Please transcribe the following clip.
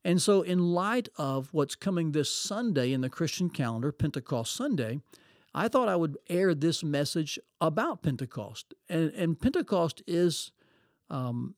And so, in light of what's coming this Sunday in the Christian calendar, Pentecost Sunday, i thought i would air this message about pentecost and, and pentecost is um,